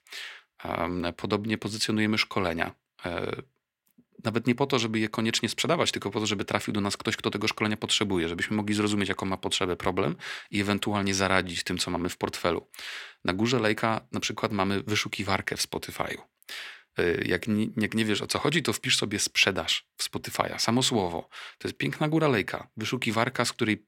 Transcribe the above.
Podobnie pozycjonujemy szkolenia. Nawet nie po to, żeby je koniecznie sprzedawać, tylko po to, żeby trafił do nas ktoś, kto tego szkolenia potrzebuje, żebyśmy mogli zrozumieć, jaką ma potrzebę, problem i ewentualnie zaradzić tym, co mamy w portfelu. Na górze Lejka na przykład mamy wyszukiwarkę w Spotifyu. Jak nie, jak nie wiesz o co chodzi, to wpisz sobie sprzedaż w Spotify samo słowo. To jest piękna góra lejka. Wyszukiwarka, z której